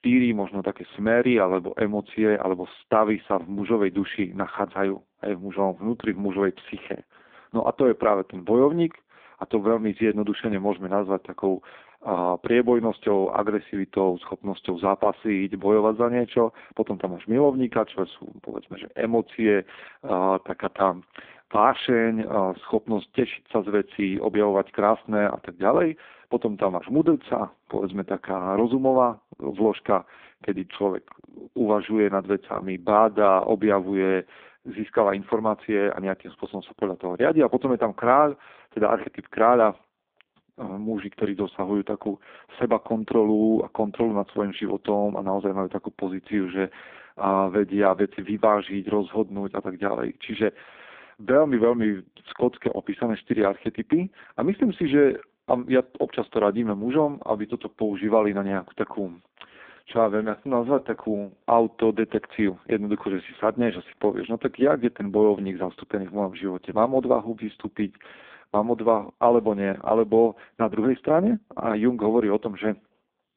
možno také smery, alebo emócie, alebo stavy sa v mužovej duši nachádzajú. Aj v mužovom vnútri, v mužovej psyche. No a to je práve ten bojovník a to veľmi zjednodušene môžeme nazvať takou a priebojnosťou, agresivitou, schopnosťou zápasiť, bojovať za niečo. Potom tam máš milovníka, čo sú povedzme, že emócie, a, taká tá vášeň, a, schopnosť tešiť sa z vecí, objavovať krásne a tak ďalej. Potom tam máš mudrca, povedzme taká rozumová zložka, kedy človek uvažuje nad vecami, báda, objavuje, získava informácie a nejakým spôsobom sa podľa toho riadi. A potom je tam kráľ, teda archetyp kráľa, muži, ktorí dosahujú takú seba kontrolu a kontrolu nad svojim životom a naozaj majú takú pozíciu, že vedia veci vyvážiť, rozhodnúť a tak ďalej. Čiže veľmi, veľmi v skocké opísané štyri archetypy a myslím si, že ja občas to radíme mužom, aby toto používali na nejakú takú čo ja viem, jak to nazvať, takú autodetekciu. Jednoducho, že si sadneš že si povieš, no tak jak je ten bojovník zastúpený v mojom živote? Mám odvahu vystúpiť? Mám odvahu? Alebo nie? Alebo na druhej strane? A Jung hovorí o tom, že